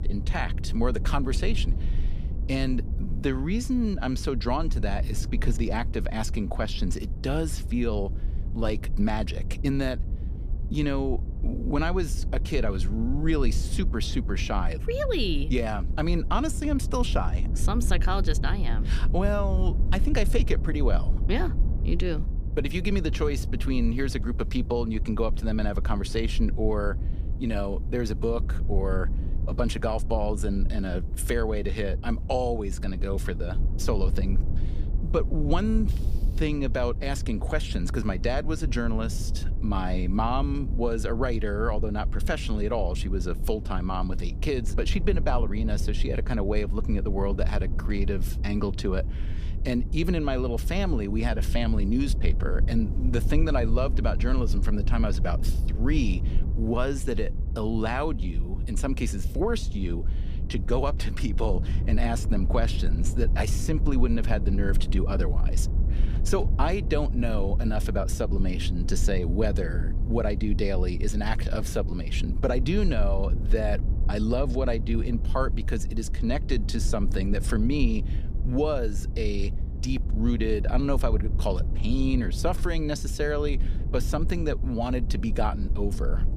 intact, more of the conversation. And the reason I'm so drawn to that is because the act of asking questions, it does feel like magic in that, you know. When I was a kid, I was really super, super shy. Really? Yeah. I mean, honestly, I'm still shy. Some psychologist I am. Well, I think I fake it pretty well. Yeah, you do. But if you give me the choice between here's a group of people and you can go up to them and have a conversation, or, you know, there's a book or a bunch of golf balls and, and a fair way to hit, I'm always going to go for the solo thing. But one thing. Thing about asking questions because my dad was a journalist. My mom was a writer, although not professionally at all. She was a full time mom with eight kids, but she'd been a ballerina. So she had a kind of way of looking at the world that had a creative angle to it. And even in my little family, we had a family newspaper. And the thing that I loved about journalism from the time I was about three was that it allowed you, in some cases, forced you to go up to people and ask them questions that I simply wouldn't have had the nerve to do otherwise. So, I don't know enough about sublimation to say whether what I do daily is an act of sublimation, but I do know that I love what I do in part because it is connected to something that for me was a deep rooted, I don't know if I would call it pain or suffering necessarily, but something that wanted to be gotten over.